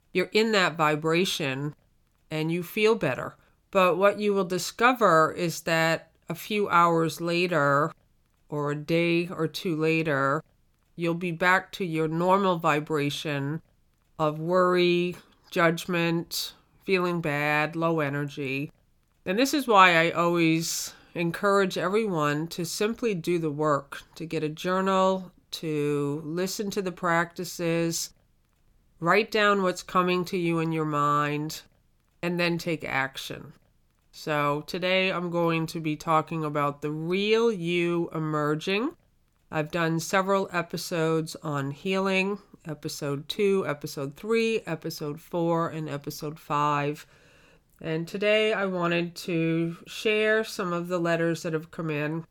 you're in that vibration and you feel better. But what you will discover is that a few hours later or a day or two later, you'll be back to your normal vibration. Of worry, judgment, feeling bad, low energy. And this is why I always encourage everyone to simply do the work, to get a journal, to listen to the practices, write down what's coming to you in your mind, and then take action. So today I'm going to be talking about the real you emerging. I've done several episodes on healing. Episode 2, Episode 3, Episode 4, and Episode 5. And today I wanted to share some of the letters that have come in